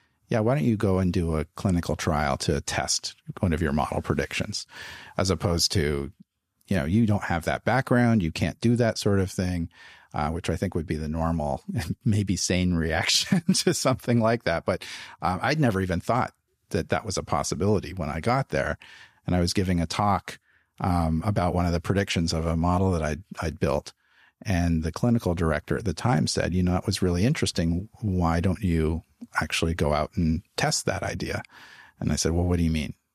"Yeah, why don't you go and do a clinical trial to test one of your model predictions," as opposed to. You know, you don't have that background. You can't do that sort of thing, uh, which I think would be the normal, maybe sane reaction to something like that. But um, I'd never even thought that that was a possibility when I got there, and I was giving a talk um, about one of the predictions of a model that I'd, I'd built, and the clinical director at the time said, "You know, it was really interesting. Why don't you actually go out and test that idea?" And I said, "Well, what do you mean?"